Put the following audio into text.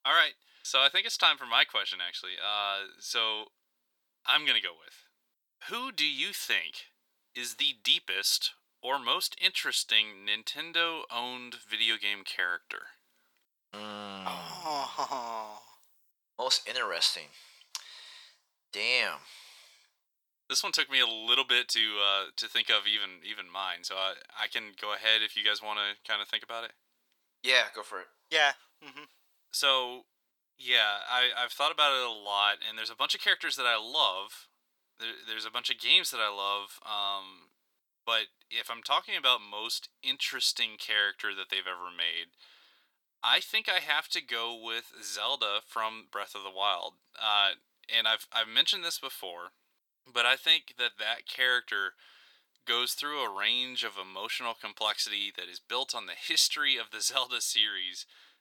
All right. So I think it's time for my question. Actually, uh, so I'm gonna go with who do you think is the deepest or most interesting Nintendo-owned video game character? Mm. Oh. Most interesting. Damn. This one took me a little bit to uh, to think of even even mine. So I I can go ahead if you guys want to kind of think about it. Yeah, go for it. Yeah. Mm-hmm. So, yeah, I have thought about it a lot, and there's a bunch of characters that I love. There, there's a bunch of games that I love. Um, but if I'm talking about most interesting character that they've ever made, I think I have to go with Zelda from Breath of the Wild. Uh, and I've I've mentioned this before, but I think that that character goes through a range of emotional complexity that is built on the history of the zelda series